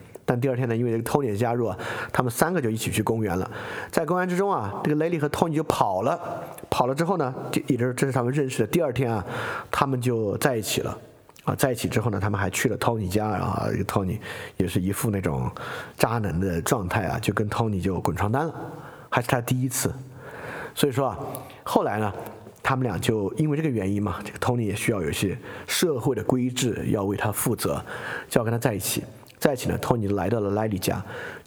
，但第二天呢，因为这个 Tony 的加入，他们三个就一起去公园了。在公园之中啊，这个 Lily 和 Tony 就跑了，跑了之后呢，就也就是这是他们认识的第二天啊，他们就在一起了。啊，在一起之后呢，他们还去了 Tony 家啊，这个 Tony。也是一副那种渣男的状态啊，就跟托尼就滚床单了，还是他第一次。所以说啊，后来呢，他们俩就因为这个原因嘛，t o 托尼也需要有些社会的规制要为他负责，就要跟他在一起。在一起呢，托尼来到了莱莉家